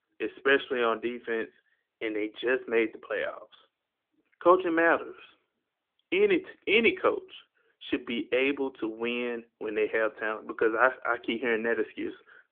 especially on defense, and they just made the playoffs. Coaching matters. Any, any coach should be able to win when they have talent because I, I keep hearing that excuse